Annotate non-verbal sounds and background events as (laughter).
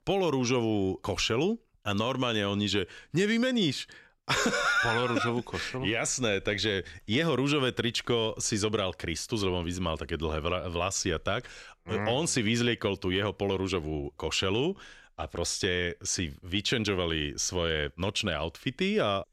polorúžovú košelu a normálne oni, že nevymeníš (laughs) polorúžovú košelu. Jasné, takže jeho rúžové tričko si zobral Kristus, lebo on mal také dlhé vlasy a tak. Mm. On si vyzliekol tú jeho poloružovú košelu a proste si vyčenžovali svoje nočné outfity a,